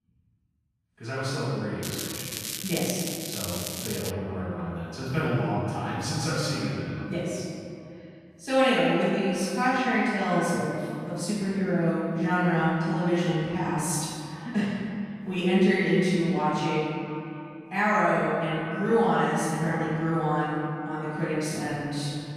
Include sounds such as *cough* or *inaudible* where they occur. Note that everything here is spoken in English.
Cuz I was still at the radio station. Yes. So, so yeah, it would have been right around then. So it's been a long time since I've seen any of them. Yes. So anyway, with these cautionary tales of of superhero genre television past, *laughs* we entered into watching Arrow and it grew on us and apparently grew on on the critics and